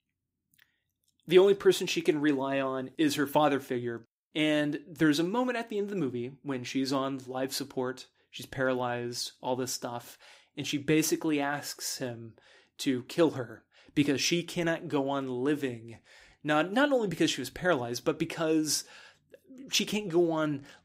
the only person she can rely on is her father figure and there's a moment at the end of the movie when she's on life support she's paralyzed all this stuff and she basically asks him to kill her because she cannot go on living not not only because she was paralyzed but because she can't go on